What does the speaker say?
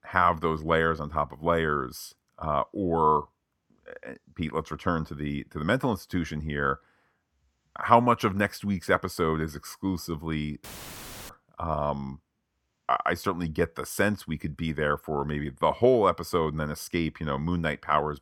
have those layers on top of layers? Uh, or Pete, let's return to the to the mental institution here. How much of next week's episode is exclusively Um, I, I certainly get the sense we could be there for maybe the whole episode and then escape. You know, Moon Knight powers